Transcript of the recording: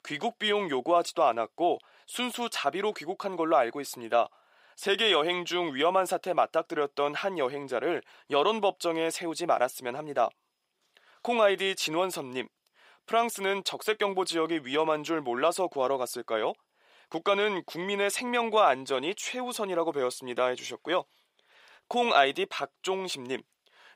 귀국 비용 요구하지도 않았고 순수 자비로 귀국한 걸로 알고 있습니다. 세계 여행 중 위험한 사태에 맞닥뜨렸던 한 여행자를 여론법정에 세우지 말았으면 합니다. 콩 아이디 진원섭님, 프랑스는 적색경보 지역이 위험한 줄 몰라서 구하러 갔을까요? 국가는 국민의 생명과 안전이 최우선이라고 배웠습니다. 해주셨고요. 콩 아이디 박종심님,